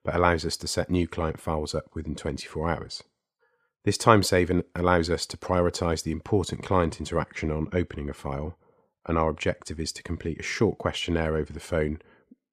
but allows us to set new client files up within 24 hours this time saving allows us to prioritise the important client interaction on opening a file and our objective is to complete a short questionnaire over the phone